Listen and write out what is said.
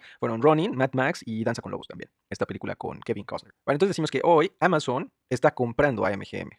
fueron Running, Mad Max y Danza con lobos también. Esta película con Kevin Costner. Bueno, entonces decimos que hoy Amazon está comprando a MGM.